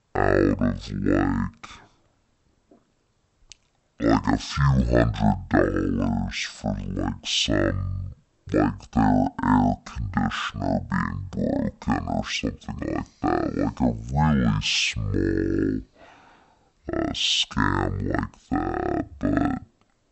out of like. Like a few hundred dollars for like some like their air conditioner being broken or something like that, like a really small uh, scam like that. But